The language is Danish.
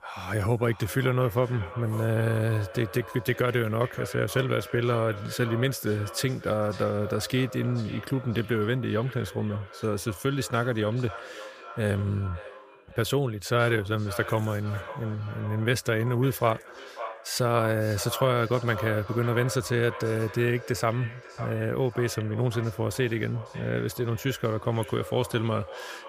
Jeg håber ikke, det fylder noget for dem, men øh, det, det, det, gør det jo nok. Altså, jeg selv været spiller, og selv de mindste ting, der, der, der skete inde i klubben, det blev vendt i omklædningsrummet. Så selvfølgelig snakker de om det. Øhm, personligt, så er det jo som, hvis der kommer en, en, en investor ind udefra, så, øh, så tror jeg godt, man kan begynde at vende sig til, at øh, det er ikke er det samme AB, øh, OB, som vi nogensinde får at se det igen. Øh, hvis det er nogle tyskere, der kommer, kunne jeg forestille mig,